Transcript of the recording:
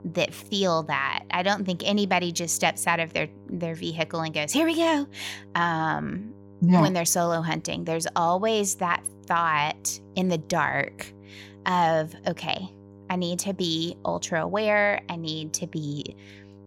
that feel that. I don't think anybody just steps out of their their vehicle and goes, "Here we go." Um, yeah. When they're solo hunting, there's always that thought in the dark of, "Okay, I need to be ultra aware. I need to be."